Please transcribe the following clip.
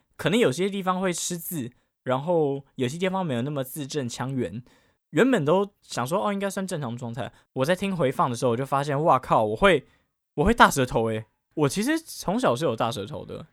可能有些地方会吃字，然后有些地方没有那么字正腔圆。原本都想说，哦，应该算正常状态。我在听回放的时候我就发现，哇靠，我会，我会大舌头哎、欸。我其实从小是有大舌头的